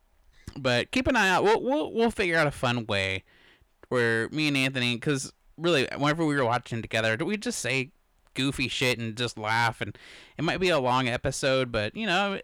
But keep an eye out. We'll we'll, we'll figure out a fun way where me and Anthony, because really, whenever we were watching together, do we just say? Goofy shit and just laugh. And it might be a long episode, but you know,